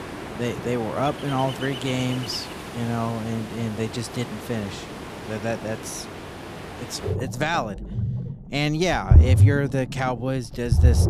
they they were up in all three games you know and, and they just didn't finish that that that's it's it's valid and yeah if you're the Cowboys does this